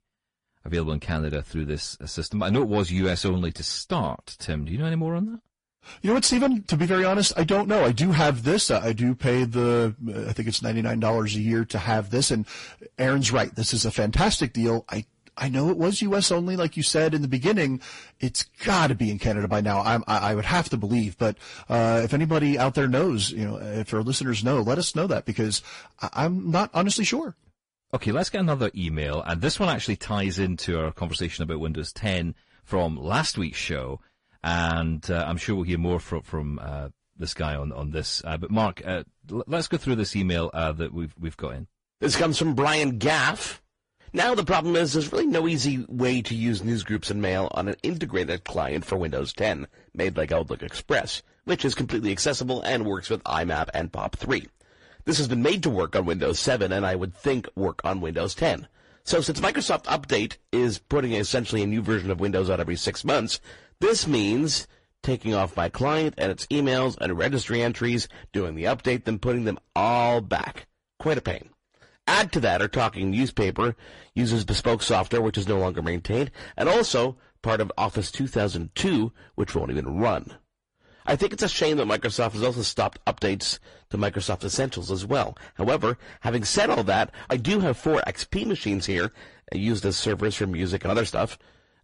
available in canada through this system i know it was us only to start tim do you know any more on that you know what Stephen? to be very honest i don't know i do have this i do pay the i think it's $99 a year to have this and aaron's right this is a fantastic deal i, I know it was us only like you said in the beginning it's gotta be in canada by now I'm, i would have to believe but uh, if anybody out there knows you know if our listeners know let us know that because i'm not honestly sure Okay, let's get another email. And this one actually ties into our conversation about Windows 10 from last week's show. And uh, I'm sure we'll hear more from, from uh, this guy on, on this. Uh, but, Mark, uh, l- let's go through this email uh, that we've, we've got in. This comes from Brian Gaff. Now, the problem is there's really no easy way to use newsgroups and mail on an integrated client for Windows 10, made like Outlook Express, which is completely accessible and works with IMAP and POP3. This has been made to work on Windows 7, and I would think work on Windows 10. So, since Microsoft update is putting essentially a new version of Windows out every six months, this means taking off my client and its emails and registry entries, doing the update, then putting them all back. Quite a pain. Add to that, our talking newspaper uses bespoke software which is no longer maintained, and also part of Office 2002, which won't even run. I think it's a shame that Microsoft has also stopped updates to Microsoft Essentials as well. However, having said all that, I do have four XP machines here, used as servers for music and other stuff,